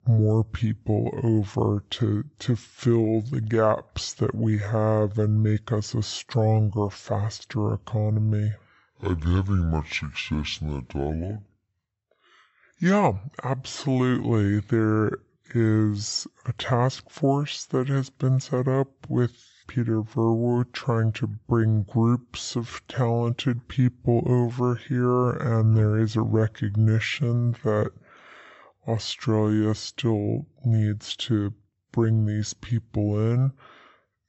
more people over to to fill the gaps that we have and make us a stronger, faster economy. Are you having much success in that dialogue? Yeah, absolutely. There is a task force that has been set up with Peter Verwo trying to bring groups of talented people over here, and there is a recognition that Australia still needs to bring these people in.